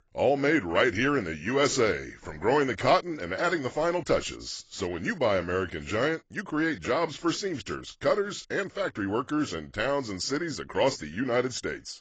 all made right here in the usa from growing the cotton and adding the final touches so when you buy american giant you create jobs for seamsters cutters and factory workers in towns and cities across the united states